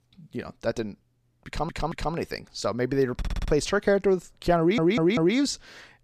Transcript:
you know that didn't become anything so maybe they replaced her character with Keanu Reeves